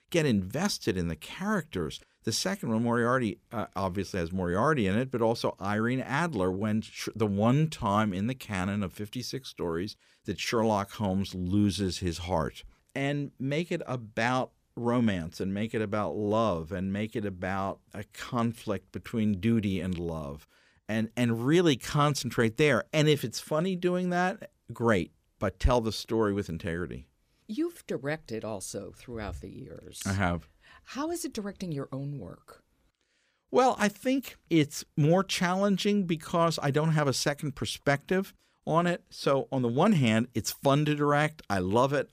get invested in the characters. The second one, Moriarty, uh, obviously has Moriarty in it, but also Irene Adler, when sh- the one time in the canon of 56 stories that Sherlock Holmes loses his heart, and make it about romance and make it about love and make it about a conflict between duty and love. And, and really concentrate there. And if it's funny doing that, great, but tell the story with integrity. You've directed also throughout the years. I have. How is it directing your own work? Well, I think it's more challenging because I don't have a second perspective on it. So, on the one hand, it's fun to direct. I love it.